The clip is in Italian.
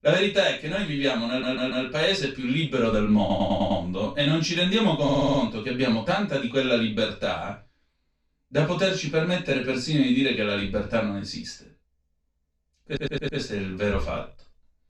La verità è che noi viviamo nel paese più libero del mondo e non ci rendiamo conto che abbiamo tanta di quella libertà da poterci permettere persino di dire che la libertà non esiste. Questo è il vero fatto.